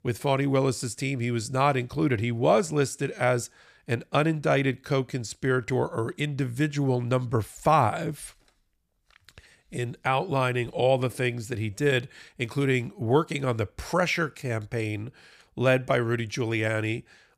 with Fonnie Willis's team, he was not included. He was listed as an unindicted co conspirator or individual number five in outlining all the things that he did, including working on the pressure campaign led by Rudy Giuliani